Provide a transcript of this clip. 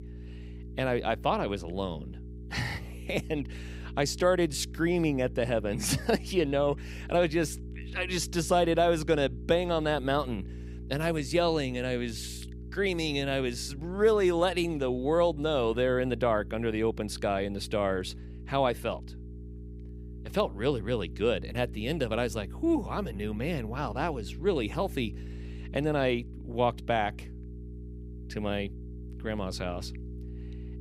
and i, I thought i was alone and i started screaming at the heavens you know and i was just i just decided i was going to bang on that mountain and i was yelling and i was Screaming and I was really letting the world know there in the dark under the open sky and the stars how I felt. It felt really, really good. And at the end of it, I was like, whoo, I'm a new man. Wow, that was really healthy. And then I walked back to my grandma's house.